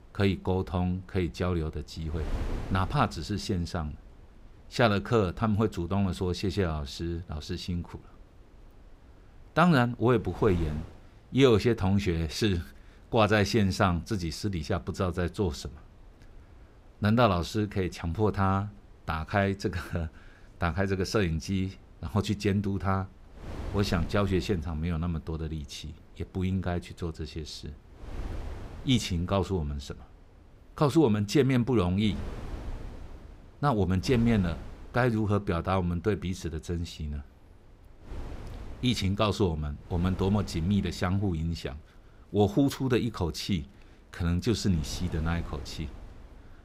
可以沟通、可以交流的机会，哪怕只是线上下了课，他们会主动的说：“谢谢老师，老师辛苦了。”当然，我也不会言也有些同学是挂在线上，自己私底下不知道在做什么。难道老师可以强迫他打开这个、打开这个摄影机，然后去监督他？我想教学现场没有那么多的力气，也不应该去做这些事。疫情告诉我们什么？告诉我们见面不容易。那我们见面了，该如何表达我们对彼此的珍惜呢？疫情告诉我们，我们多么紧密的相互影响。我呼出的一口气，可能就是你吸的那一口气